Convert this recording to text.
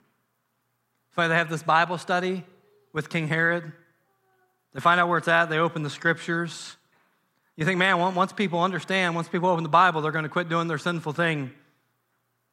So they have this Bible study with King Herod. They find out where it's at, they open the scriptures. You think, man, once people understand, once people open the Bible, they're gonna quit doing their sinful thing